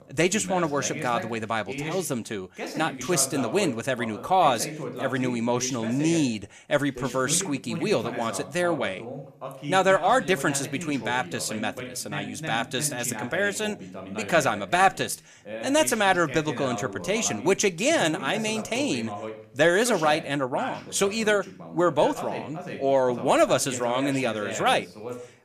they just want to worship god the way the bible tells them to not twist in the wind with every new cause every new emotional need every perverse squeaky wheel that wants it their way now there are differences between baptists and methodists and i use baptist as the comparison because i'm a baptist and that's a matter of biblical interpretation which again i maintain there is a right and a wrong so either we're both wrong or one of us is wrong and the other is right